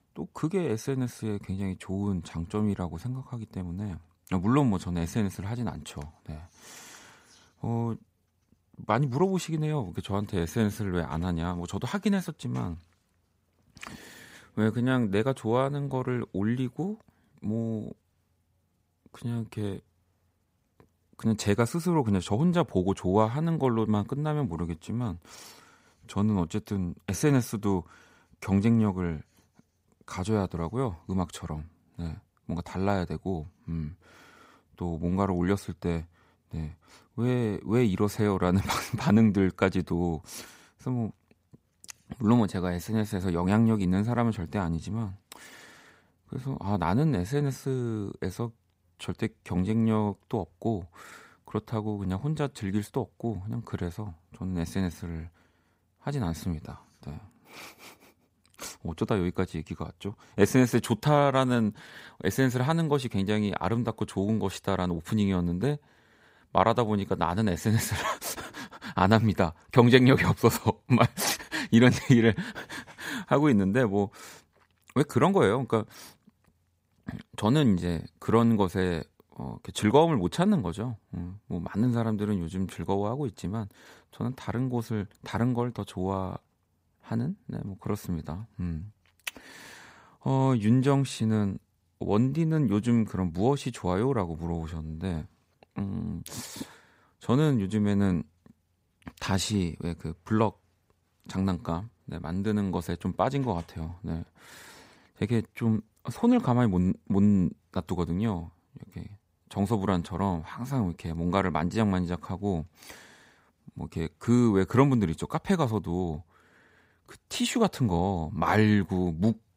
또 그게 SNS에 굉장히 좋은 장점이라고 생각하기 때문에 물론 뭐 저는 SNS를 하진 않죠. 네. 어 많이 물어보시긴 해요. 왜 저한테 SNS를 왜안 하냐. 뭐 저도 하긴 했었지만 왜 그냥 내가 좋아하는 거를 올리고 뭐 그냥 이렇게 그냥 제가 스스로 그냥 저 혼자 보고 좋아하는 걸로만 끝나면 모르겠지만 저는 어쨌든 SNS도 경쟁력을 가져야 하더라고요. 음악처럼. 네, 뭔가 달라야 되고. 음. 또 뭔가를 올렸을 때왜왜 네, 이러세요라는 반응들까지도 그래서 뭐 물론 뭐 제가 SNS에서 영향력 있는 사람은 절대 아니지만 그래서 아 나는 SNS에서 절대 경쟁력도 없고 그렇다고 그냥 혼자 즐길 수도 없고 그냥 그래서 저는 SNS를 하진 않습니다. 네. 어쩌다 여기까지 얘기가 왔죠? SNS에 좋다라는, SNS를 하는 것이 굉장히 아름답고 좋은 것이다라는 오프닝이었는데, 말하다 보니까 나는 SNS를 안 합니다. 경쟁력이 없어서, 막, 이런 얘기를 하고 있는데, 뭐, 왜 그런 거예요? 그러니까, 저는 이제 그런 것에, 어, 즐거움을 못 찾는 거죠. 음, 뭐 많은 사람들은 요즘 즐거워하고 있지만, 저는 다른 곳을 다른 걸더 좋아하는, 네, 뭐 그렇습니다. 음. 어, 윤정 씨는 원디는 요즘 그럼 무엇이 좋아요라고 물어보셨는데, 음, 저는 요즘에는 다시 왜그 블럭 장난감 네, 만드는 것에 좀 빠진 것 같아요. 네, 되게 좀 손을 가만히 못, 못 놔두거든요. 이렇게. 정서 불안처럼 항상 이렇게 뭔가를 만지작만지작하고 뭐 이렇게 그왜 그런 분들이 있죠. 카페 가서도 그 티슈 같은 거 말고